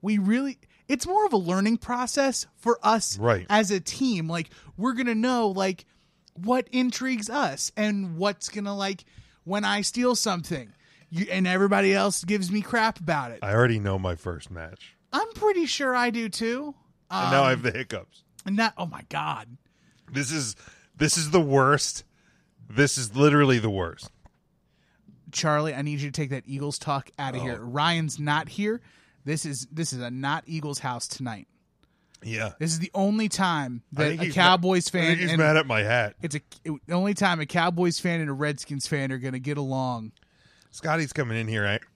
we really it's more of a learning process for us right. as a team. Like we're gonna know like what intrigues us, and what's gonna like when I steal something, you, and everybody else gives me crap about it? I already know my first match. I'm pretty sure I do too. Um, and now I have the hiccups. And that, oh my god, this is this is the worst. This is literally the worst, Charlie. I need you to take that Eagles talk out of oh. here. Ryan's not here. This is this is a not Eagles house tonight. Yeah, this is the only time that I think a he's Cowboys ma- fan—he's mad at my hat. It's the it, only time a Cowboys fan and a Redskins fan are going to get along. Scotty's coming in here, ang-